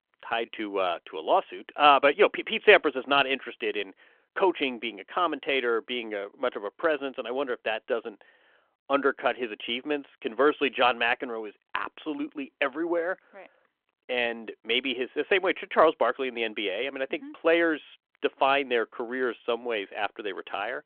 tied to uh, to a lawsuit. Uh, but you know, P- Pete Sampras is not interested in coaching, being a commentator, being a, much of a presence. And I wonder if that doesn't undercut his achievements. Conversely, John McEnroe is absolutely everywhere. Right. And maybe his... The same way Charles Barkley in the NBA. I mean, I think mm-hmm. players define their careers some ways after they retire.